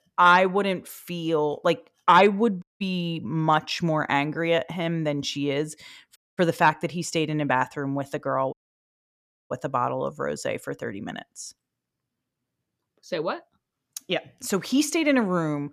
I wouldn't feel like. I would be much more angry at him than she is for the fact that he stayed in a bathroom with a girl with a bottle of rose for thirty minutes. Say what? Yeah. So he stayed in a room.